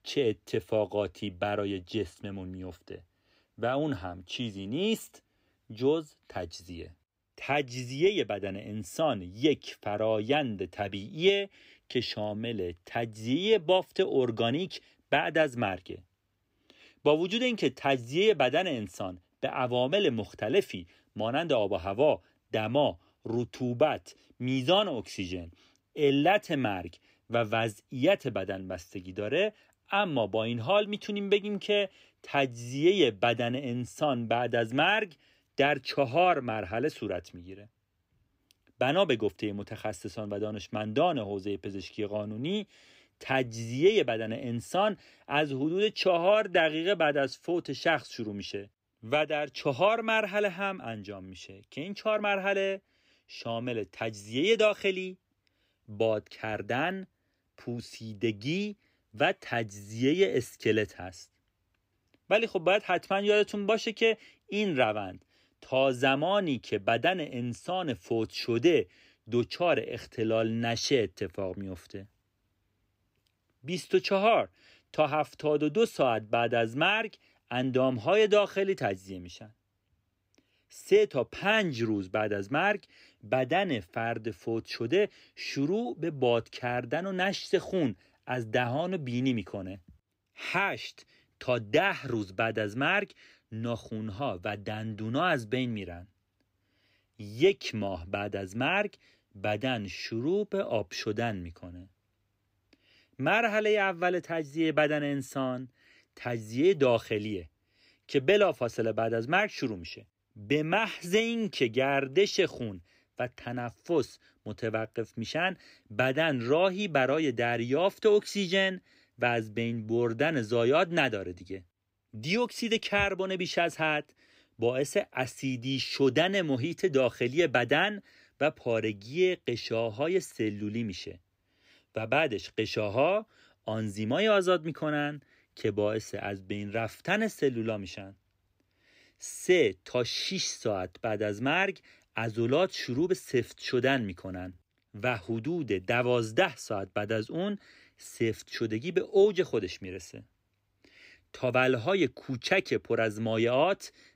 چه اتفاقاتی برای جسممون میفته و اون هم چیزی نیست جز تجزیه تجزیه بدن انسان یک فرایند طبیعیه که شامل تجزیه بافت ارگانیک بعد از مرگه با وجود اینکه تجزیه بدن انسان به عوامل مختلفی مانند آب و هوا دما رطوبت میزان اکسیژن علت مرگ و وضعیت بدن بستگی داره اما با این حال میتونیم بگیم که تجزیه بدن انسان بعد از مرگ در چهار مرحله صورت میگیره بنا به گفته متخصصان و دانشمندان حوزه پزشکی قانونی تجزیه بدن انسان از حدود چهار دقیقه بعد از فوت شخص شروع میشه و در چهار مرحله هم انجام میشه که این چهار مرحله شامل تجزیه داخلی باد کردن پوسیدگی و تجزیه اسکلت هست ولی خب باید حتما یادتون باشه که این روند تا زمانی که بدن انسان فوت شده دچار اختلال نشه اتفاق میفته 24 تا 72 ساعت بعد از مرگ اندام های داخلی تجزیه میشن. 3 تا 5 روز بعد از مرگ بدن فرد فوت شده شروع به باد کردن و نشت خون از دهان و بینی میکنه. 8 تا 10 روز بعد از مرگ ناخون ها و دندون ها از بین میرن. یک ماه بعد از مرگ بدن شروع به آب شدن میکنه. مرحله اول تجزیه بدن انسان تجزیه داخلیه که بلافاصله بعد از مرگ شروع میشه به محض اینکه گردش خون و تنفس متوقف میشن بدن راهی برای دریافت اکسیژن و از بین بردن زایاد نداره دیگه دیوکسید کربون بیش از حد باعث اسیدی شدن محیط داخلی بدن و پارگی قشاهای سلولی میشه و بعدش قشاها آنزیمایی آزاد میکنن که باعث از بین رفتن سلولا میشن سه تا 6 ساعت بعد از مرگ عضلات شروع به سفت شدن میکنن و حدود دوازده ساعت بعد از اون سفت شدگی به اوج خودش میرسه تاولهای کوچک پر از مایعات